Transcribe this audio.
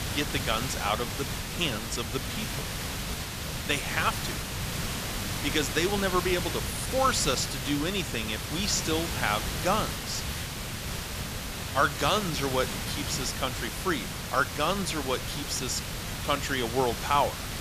get the guns out of the hands of the people they have to because they will never be able to force us to do anything if we still have guns our guns are what keeps this country free our guns are what keeps this country a world power